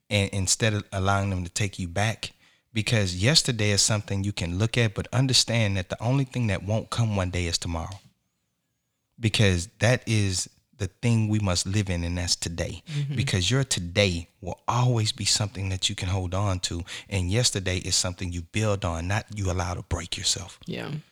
and instead of allowing them to take you back. Because yesterday is something you can look at but understand that the only thing that won't come one day is tomorrow. because that is the thing we must live in and that's today mm-hmm. because your today will always be something that you can hold on to and yesterday is something you build on, not you allow to break yourself. Yeah.